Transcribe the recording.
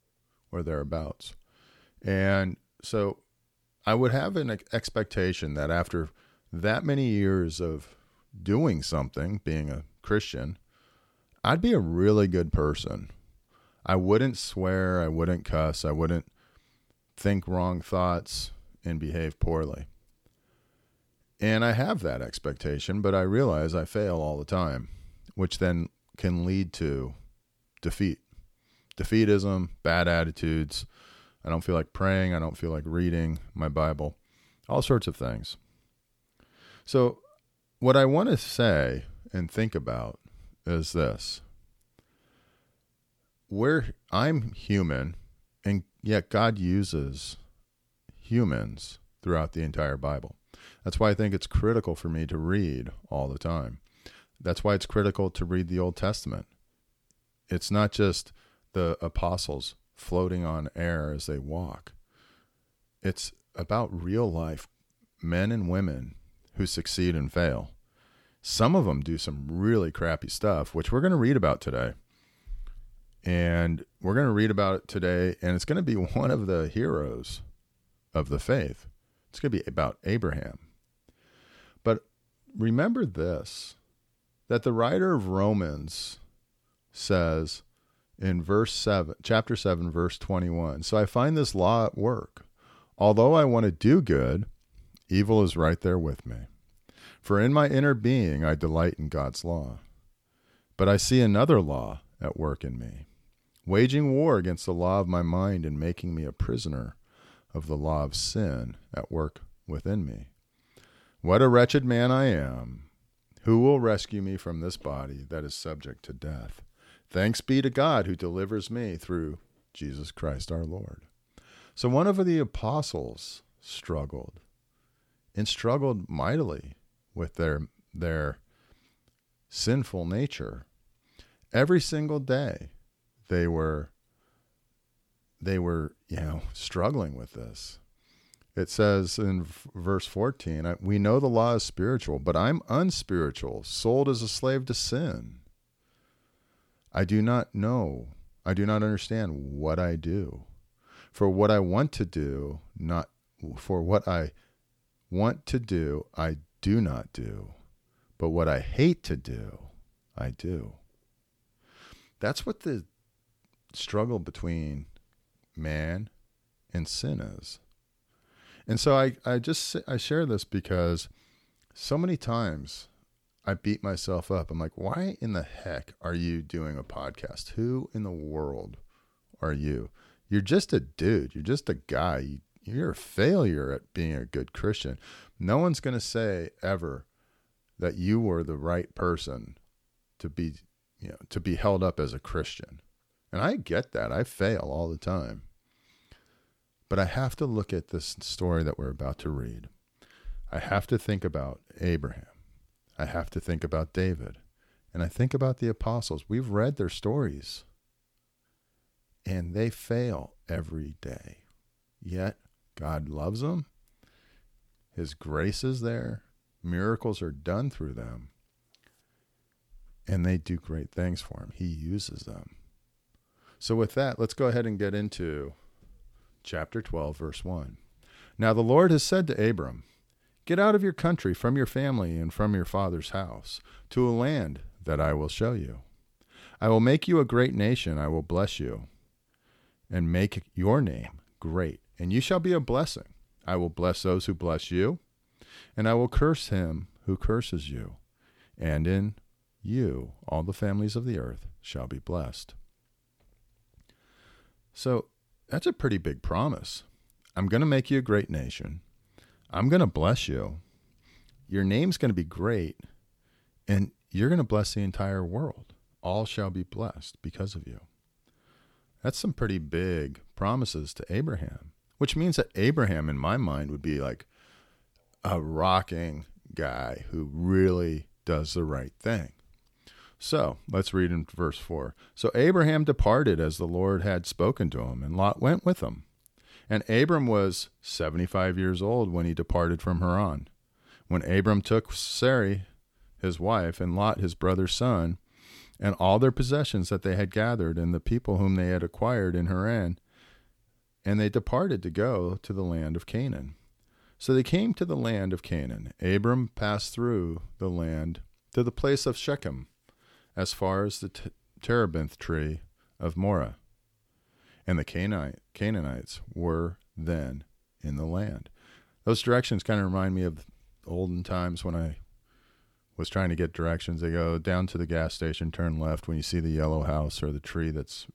or thereabouts. And so I would have an expectation that after that many years of doing something, being a Christian, I'd be a really good person. I wouldn't swear. I wouldn't cuss. I wouldn't think wrong thoughts and behave poorly. And I have that expectation, but I realize I fail all the time, which then can lead to defeat. Defeatism, bad attitudes. I don't feel like praying. I don't feel like reading my Bible. All sorts of things. So, what I want to say and think about is this. Where I'm human, and yet God uses humans throughout the entire Bible. That's why I think it's critical for me to read all the time. That's why it's critical to read the Old Testament. It's not just the apostles floating on air as they walk, it's about real life men and women who succeed and fail. Some of them do some really crappy stuff, which we're going to read about today and we're going to read about it today and it's going to be one of the heroes of the faith it's going to be about abraham but remember this that the writer of romans says in verse 7 chapter 7 verse 21 so i find this law at work although i want to do good evil is right there with me for in my inner being i delight in god's law but i see another law at work in me waging war against the law of my mind and making me a prisoner of the law of sin at work within me what a wretched man i am who will rescue me from this body that is subject to death thanks be to god who delivers me through jesus christ our lord so one of the apostles struggled and struggled mightily with their their sinful nature every single day they were, they were, you know, struggling with this. It says in v- verse fourteen. I, we know the law is spiritual, but I'm unspiritual, sold as a slave to sin. I do not know. I do not understand what I do, for what I want to do, not for what I want to do. I do not do, but what I hate to do, I do. That's what the struggle between man and sinners and so I, I just i share this because so many times i beat myself up i'm like why in the heck are you doing a podcast who in the world are you you're just a dude you're just a guy you, you're a failure at being a good christian no one's going to say ever that you were the right person to be you know to be held up as a christian and I get that. I fail all the time. But I have to look at this story that we're about to read. I have to think about Abraham. I have to think about David. And I think about the apostles. We've read their stories. And they fail every day. Yet, God loves them, His grace is there, miracles are done through them, and they do great things for Him. He uses them. So, with that, let's go ahead and get into chapter 12, verse 1. Now, the Lord has said to Abram, Get out of your country, from your family, and from your father's house, to a land that I will show you. I will make you a great nation. I will bless you and make your name great, and you shall be a blessing. I will bless those who bless you, and I will curse him who curses you. And in you, all the families of the earth shall be blessed. So that's a pretty big promise. I'm going to make you a great nation. I'm going to bless you. Your name's going to be great. And you're going to bless the entire world. All shall be blessed because of you. That's some pretty big promises to Abraham, which means that Abraham, in my mind, would be like a rocking guy who really does the right thing. So, let's read in verse 4. So Abraham departed as the Lord had spoken to him, and Lot went with him. And Abram was 75 years old when he departed from Haran. When Abram took Sarai, his wife, and Lot, his brother's son, and all their possessions that they had gathered and the people whom they had acquired in Haran, and they departed to go to the land of Canaan. So they came to the land of Canaan. Abram passed through the land to the place of Shechem as far as the t- terebinth tree of Morah. And the Canaanites were then in the land. Those directions kind of remind me of olden times when I was trying to get directions. They go down to the gas station, turn left, when you see the yellow house or the tree that's